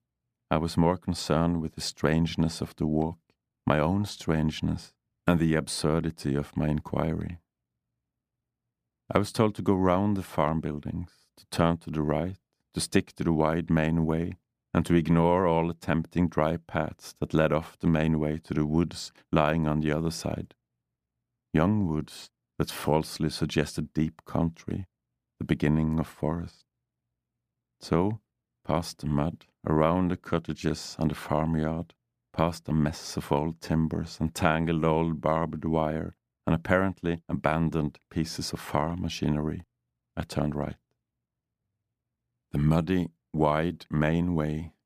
I was more concerned with the strangeness of the walk, my own strangeness, and the absurdity of my inquiry. I was told to go round the farm buildings, to turn to the right, to stick to the wide main way, and to ignore all the tempting dry paths that led off the main way to the woods lying on the other side. Young woods that falsely suggested deep country, the beginning of forest. So, Past the mud, around the cottages and the farmyard, past the mess of old timbers and tangled old barbed wire and apparently abandoned pieces of farm machinery, I turned right. The muddy, wide main way